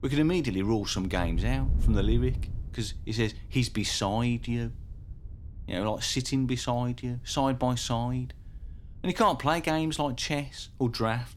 We can immediately rule some games out from the lyric because he says he's beside you. You know, like sitting beside you, side by side. And you can't play games like chess or